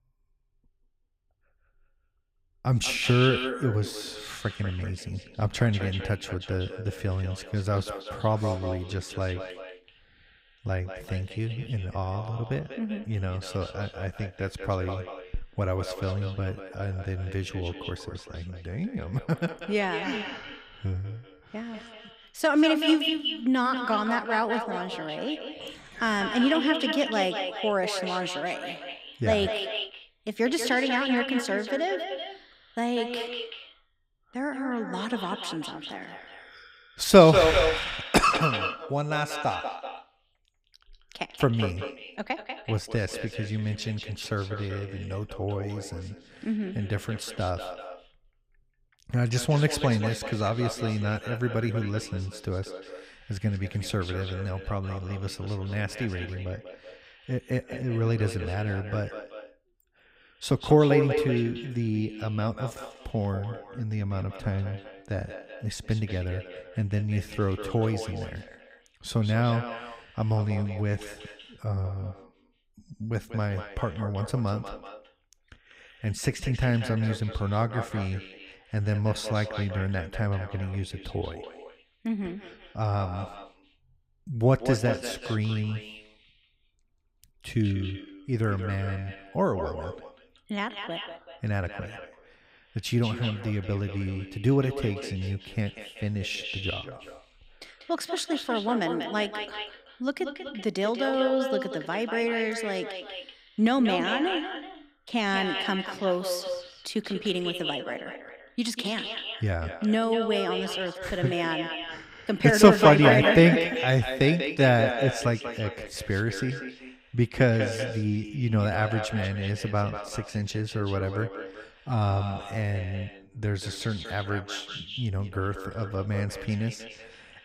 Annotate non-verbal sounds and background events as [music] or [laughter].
i'm sure it was freaking amazing i'm trying to get in touch with the the feelings because i was probably just like like, thank you in awe, a little bit. Mm-hmm. You know, so I, I think that's probably what I was feeling. But and then, visual, of course, it was like, damn. [laughs] yeah. [laughs] yeah. So, I mean, if you've not gone that route with lingerie, um, and you don't have to get like whorish lingerie, yeah. like, if you're just starting out and you're conservative, like, there are a lot of options out there. So, [clears throat] one last thought. Okay. For me, okay, was this because you mentioned conservative and no toys and mm-hmm. and different stuff? And I just want to explain this because obviously not everybody who listens to us is going to be conservative, and they'll probably leave us a little nasty rating. But it, it it really doesn't matter. But so correlating to the amount of porn and the amount of time that they spend together, and then you throw toys in there, so now. I'm only with, um, with my partner once a month, and sixteen times I'm using pornography, and then most likely during that time I'm going to use a toy. Mm-hmm. Um, what does that scream to either a man or a woman? Inadequate. Inadequate. That you don't have the ability to do what it takes, and you can't finish the job. Well, especially for a woman, like. Look at the dildos. Look at the vibrators. Like no man can come close to competing with a vibrator. You just can't. Yeah. No way on this earth could a man [laughs] compare to so a vibrator. It's so funny. I think I think that it's like a conspiracy because the you know the average man is about six inches or whatever, Um, and there's a certain average you know girth of a man's penis